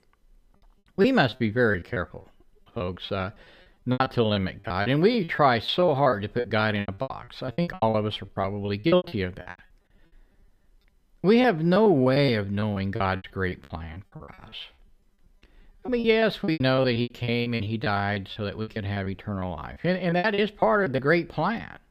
We must be very careful, folks, uh, not to limit God. And we try so hard to put God in a box. I think all of us are probably guilty of that. We have no way of knowing God's great plan for us. I mean, yes, we know that He came and He died so that we could have eternal life. And, and that is part of the great plan.